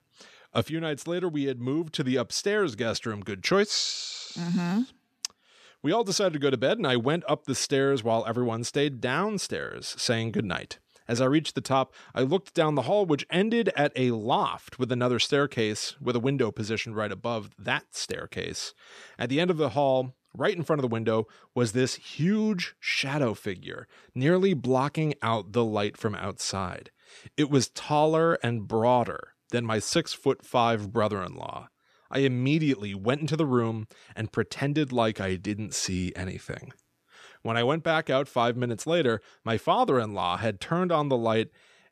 A few nights later, we had moved to the upstairs guest room. Good choice. Mm hmm. We all decided to go to bed, and I went up the stairs while everyone stayed downstairs, saying goodnight. As I reached the top, I looked down the hall, which ended at a loft with another staircase with a window positioned right above that staircase. At the end of the hall, right in front of the window, was this huge shadow figure, nearly blocking out the light from outside. It was taller and broader than my six foot five brother in law. I immediately went into the room and pretended like I didn't see anything. When I went back out five minutes later, my father in law had turned on the light